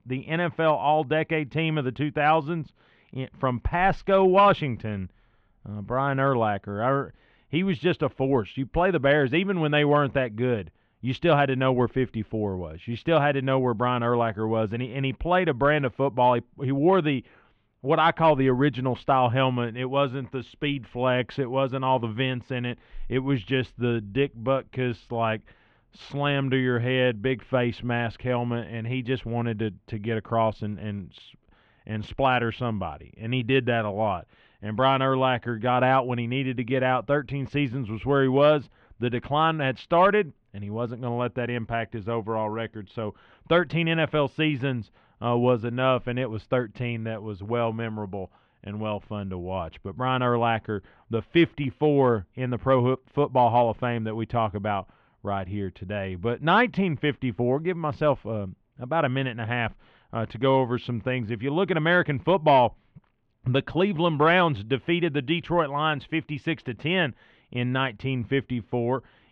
the NFL All Decade Team of the 2000s from Pasco, Washington. Uh, Brian Erlacher. He was just a force. You play the Bears, even when they weren't that good, you still had to know where 54 was. You still had to know where Brian Erlacher was. And he, and he played a brand of football. He, he wore the. What I call the original style helmet. It wasn't the Speed Flex. It wasn't all the vents in it. It was just the Dick Butkus like slam to your head, big face mask helmet. And he just wanted to, to get across and and and splatter somebody. And he did that a lot. And Brian Erlacher got out when he needed to get out. Thirteen seasons was where he was. The decline had started. And he wasn't going to let that impact his overall record. So 13 NFL seasons uh, was enough, and it was 13 that was well memorable and well fun to watch. But Brian Erlacher, the 54 in the Pro Football Hall of Fame that we talk about right here today. But 1954, give myself uh, about a minute and a half uh, to go over some things. If you look at American football, the Cleveland Browns defeated the Detroit Lions 56 to 10 in 1954.